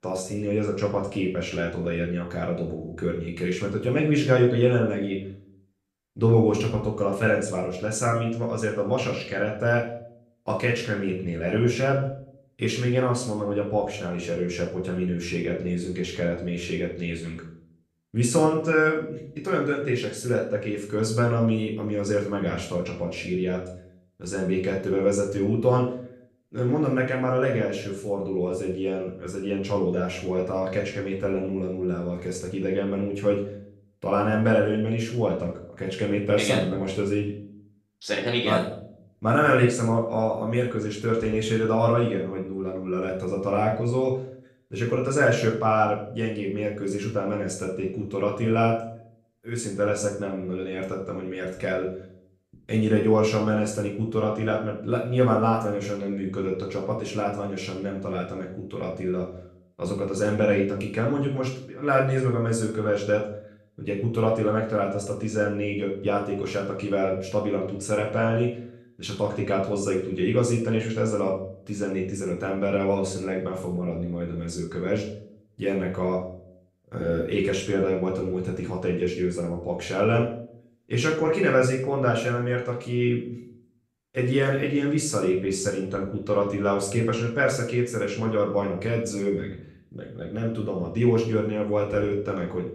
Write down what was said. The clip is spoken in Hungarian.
azt hinni, hogy ez a csapat képes lehet odaérni akár a dobogó környékkel is, mert hogyha megvizsgáljuk a jelenlegi dobogós csapatokkal a Ferencvárost leszámítva, azért a vasas kerete a kecskemétnél erősebb, és még én azt mondom, hogy a paksnál is erősebb, hogyha minőséget nézünk, és keretmélységet nézünk. Viszont uh, itt olyan döntések születtek év közben, ami, ami azért megásta a csapat sírját az MB2-be vezető úton. Mondom, nekem már a legelső forduló az egy ilyen, az egy ilyen csalódás volt, a kecskemét ellen 0 0 val kezdtek idegenben, úgyhogy talán emberelőnyben is voltak a kecskeméttel igen. szemben, de most ez így... Szerintem igen. Vár... Már nem emlékszem a, a, a mérkőzés történésére, de arra igen, hogy 0-0 lett az a találkozó. És akkor ott az első pár gyengébb mérkőzés után menesztették Kutoratillát. Őszinte leszek, nem nagyon értettem, hogy miért kell ennyire gyorsan meneszteni Kutoratillát, mert nyilván látványosan nem működött a csapat, és látványosan nem találta meg Kutor Attila azokat az embereit, akikkel mondjuk most nézd meg a mezőkövesdet. Ugye Kutor Attila megtalálta azt a 14-öt játékosát, akivel stabilan tud szerepelni és a taktikát hozzájuk tudja igazítani, és most ezzel a 14-15 emberrel valószínűleg benn fog maradni majd a mezőkövesd. ennek a ö, ékes példája volt a múlt heti 6 1 győzelem a Paks ellen. És akkor kinevezik Kondás elemért, aki egy ilyen, egy ilyen visszalépés szerintem kutarati képest, mert persze kétszeres magyar bajnok edző, meg, meg, meg, nem tudom, a Diós Györnél volt előtte, meg hogy